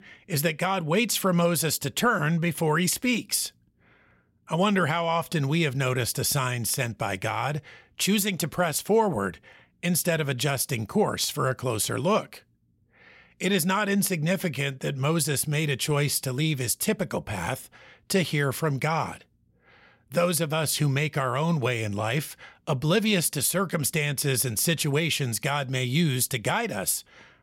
is that God waits for Moses to turn before he speaks. I wonder how often we have noticed a sign sent by God choosing to press forward instead of adjusting course for a closer look. It is not insignificant that Moses made a choice to leave his typical path to hear from God. Those of us who make our own way in life, oblivious to circumstances and situations God may use to guide us,